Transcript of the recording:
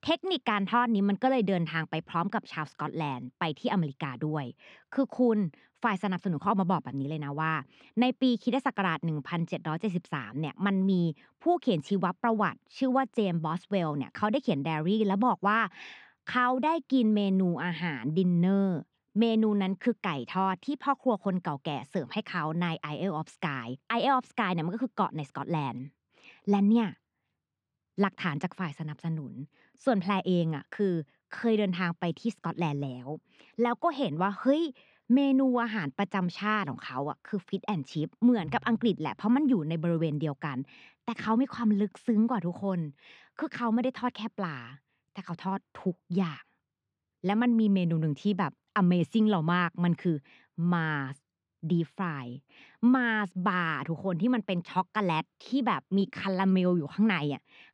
เทคนิคการทอดนี้มันก็เลยเดินทางไปพร้อมกับชาวสกอตแลนด์ไปที่อเมริกาด้วยคือคุณฝ่ายสนับสนุนข้อมาบอกแบบนี้เลยนะว่าในปีคิดาศกราช1773ัเมนี่ยมันมีผู้เขียนชีวประวัติชื่อว่าเจมส์บอสเวลล์เนี่ยเขาได้เขียนไดอารี่และบอกว่าเขาได้กินเมนูอาหารดินเนอร์เมนูนั้นคือไก่ทอดที่พ่อครัวคนเก่าแก่เสริมให้เขาใน Isle of Skye Isle of Skye เนี่ยมันก็คือเกาะในสกอตแลนด์และเนี่ยหลักฐานจากฝ่ายสนับสนุนส่วนแพรเองอ่ะคือเคยเดินทางไปที่สกอตแลนด์แล้วแล้วก็เห็นว่าเฮ้ยเมนูอาหารประจำชาติของเขาอ่ะคือฟิตแอนด์ชิฟเหมือนกับอังกฤษแหละเพราะมันอยู่ในบริเวณเดียวกันแต่เขามีความลึกซึ้งกว่าทุกคนคือเขาไม่ได้ทอดแค่ปลาแต่เขาทอดทุกอย่างและมันมีเมนูหนึ่งที่แบบ Amazing เรามากมันคือ Mars Defy Mars Bar ทุกคนที่มันเป็นช็อกโกแลตที่แบบมีคาราเมลอยู่ข้างในอ่ะ